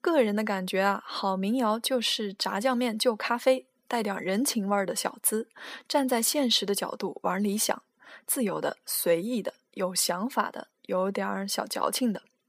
个人的感觉啊，好民谣就是炸酱面就咖啡。带点人情味儿的小资，站在现实的角度玩理想，自由的、随意的、有想法的、有点小矫情的